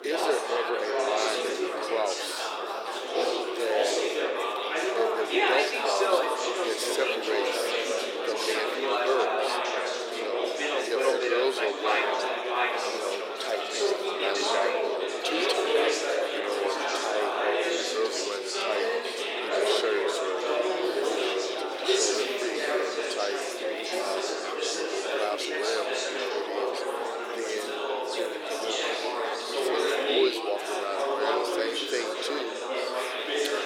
is there ever a line that we cross that we, that, that we don't cross that separates the men from the girls, you know? if the girls are wearing you know the tight pants and now we got you know too tight you know or the tight or, or the girls are wearing the tight you know shirts or the you know to, to show their figure and the tight um, you know blouse or whatever you know it is then and and, then and and and we're seeing the boys walking around wearing the same thing too